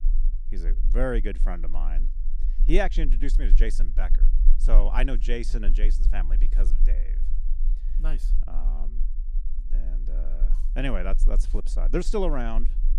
He's a very good friend of mine. He actually introduced me to Jason Becker. So I know Jason and Jason's family because of Dave. Nice. Um, and uh, anyway, that's that's flip side. They're still around,